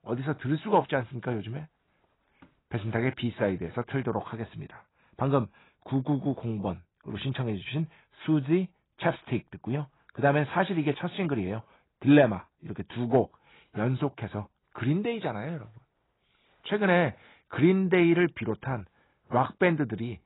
어디서 들을 수가 없지 않습니까, 요즘에? 배신탁의 비사이드에서 틀도록 하겠습니다. 방금 9990번으로 신청해주신 수지 챕스테이크 듣고요. 그 다음엔 사실 이게 첫 싱글이에요. 딜레마 이렇게 두곡 연속해서 그린데이잖아요. 여러분. 최근에 그린데이를 비롯한 락 밴드들이